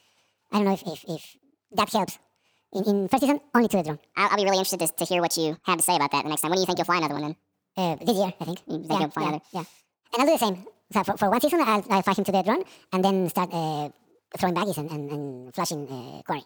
I don't know if, if if that helps. In in first season only to the drone. I'll, I'll be really interested to, to hear what you have to say about that the next time. When do you think you'll fly another one then? Uh, this year I think. You think you'll yeah, fly yeah, another? Yeah. And I'll do the same. So for for one season I'll, I'll fly him to the drone, and then start. Uh, Throwing baggies and and and flushing uh, quarry.